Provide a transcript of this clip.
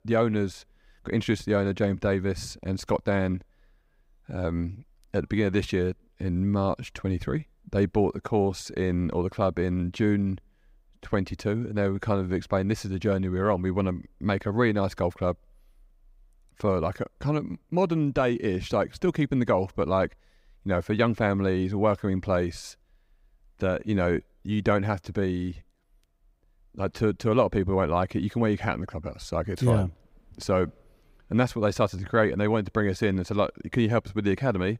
the owners got introduced the owner, James Davis and Scott Dan, um, at the beginning of this year in March 23. They bought the course in or the club in June 22. And they were kind of explained this is the journey we're on. We want to make a really nice golf club for like a kind of modern day-ish, like still keeping the golf, but like, you know, for young families, a welcoming place that, you know, you don't have to be like to, to a lot of people who won't like it. You can wear your hat in the clubhouse. Like it's yeah. fine. So, and that's what they started to create and they wanted to bring us in. And said, like, can you help us with the academy?